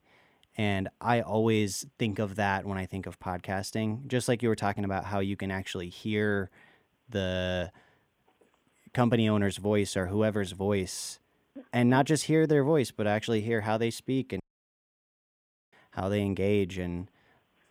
And I always think of that when I think of podcasting, just like you were talking about how you can actually hear the company owner's voice or whoever's voice and not just hear their voice but actually hear how they speak and how they engage and